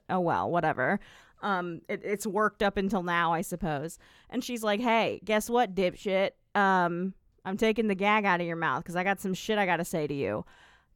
oh well, whatever. Um, it, it's worked up until now, I suppose. And she's like, hey, guess what, dipshit? Um, I'm taking the gag out of your mouth because I got some shit I got to say to you.